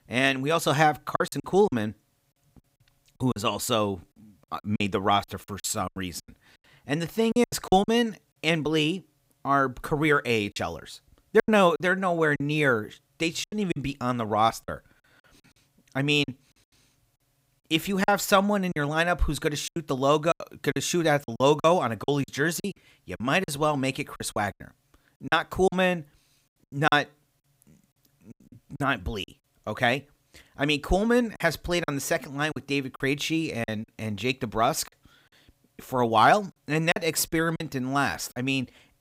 and we also have Carson Coolman, who has also made the roster for some reason. And the thing is, Coolman and Blee are career AHLers. They're no, they're nowhere near. They shouldn't even be on the roster. I mean, if you have someone in your lineup who's gonna shoot the logo, gonna shoot at the logo on a goalie's jersey, you might as well make it Chris Wagner. Not Coolman, not not Blee. Okay, I mean Coolman has played on the second line with David Krejci and and Jake DeBrusk for a while, and that experiment didn't last. I mean,